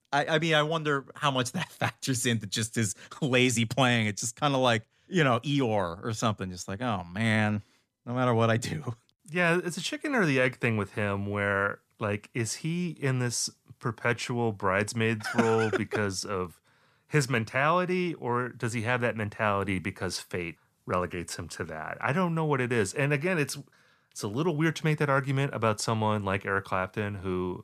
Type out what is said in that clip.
I, I mean, I wonder how much that factors into just his lazy playing. It's just kind of like you know, Eeyore or something. Just like, oh man, no matter what I do. Yeah, it's a chicken or the egg thing with him. Where like, is he in this perpetual bridesmaid's role because of his mentality, or does he have that mentality because fate relegates him to that? I don't know what it is. And again, it's it's a little weird to make that argument about someone like Eric Clapton who.